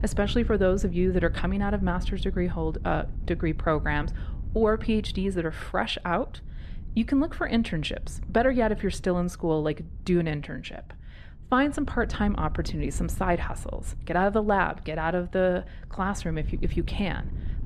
especially for those of you that are coming out of master's degree hold uh, degree programs or PhDs that are fresh out, you can look for internships. Better yet, if you're still in school, like do an internship. Find some part time opportunities, some side hustles. Get out of the lab, get out of the classroom if you if you can.